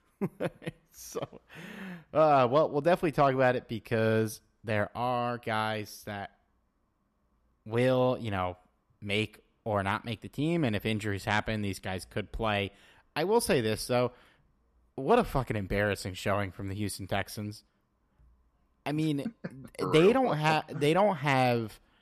so uh well we'll definitely talk about it because there are guys that will you know make or not make the team. And if injuries happen, these guys could play. I will say this, though. What a fucking embarrassing showing from the Houston Texans. I mean, they real. don't have. They don't have.